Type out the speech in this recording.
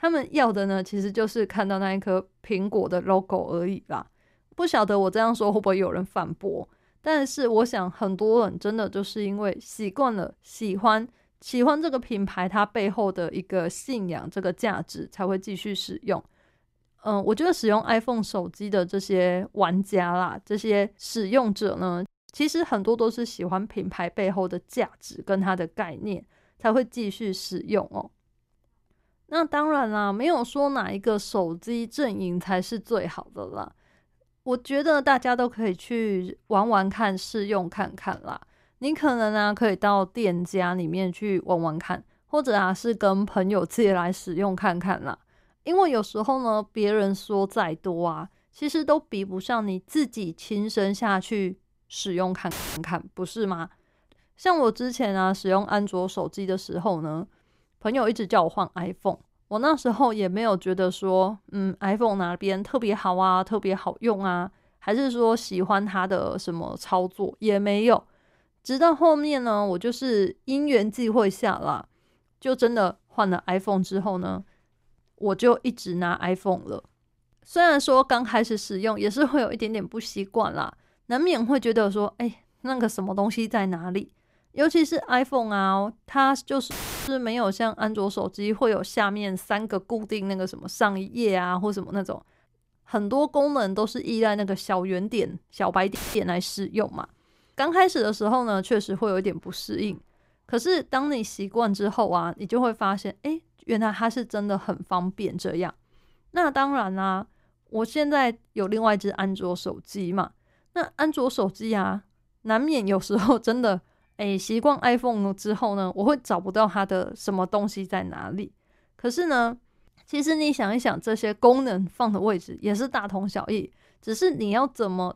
他们要的呢，其实就是看到那一颗苹果的 logo 而已啦。不晓得我这样说会不会有人反驳？但是我想，很多人真的就是因为习惯了，喜欢喜欢这个品牌，它背后的一个信仰、这个价值，才会继续使用。嗯，我觉得使用 iPhone 手机的这些玩家啦，这些使用者呢，其实很多都是喜欢品牌背后的价值跟它的概念，才会继续使用哦。那当然啦、啊，没有说哪一个手机阵营才是最好的啦。我觉得大家都可以去玩玩看、试用看看啦。你可能啊，可以到店家里面去玩玩看，或者啊是跟朋友借来使用看看啦。因为有时候呢别人说再多啊，其实都比不上你自己亲身下去使用看看，不是吗？像我之前啊使用安卓手机的时候呢，朋友一直叫我换 iPhone。我那时候也没有觉得说，嗯，iPhone 哪边特别好啊，特别好用啊，还是说喜欢它的什么操作也没有。直到后面呢，我就是因缘际会下啦。就真的换了 iPhone 之后呢，我就一直拿 iPhone 了。虽然说刚开始使用也是会有一点点不习惯啦，难免会觉得说，哎、欸，那个什么东西在哪里？尤其是 iPhone 啊，它就是没有像安卓手机会有下面三个固定那个什么上一页啊或什么那种，很多功能都是依赖那个小圆点、小白点来使用嘛。刚开始的时候呢，确实会有一点不适应。可是当你习惯之后啊，你就会发现，哎、欸，原来它是真的很方便这样。那当然啦、啊，我现在有另外一只安卓手机嘛，那安卓手机啊，难免有时候真的。哎、欸，习惯 iPhone 之后呢，我会找不到它的什么东西在哪里。可是呢，其实你想一想，这些功能放的位置也是大同小异，只是你要怎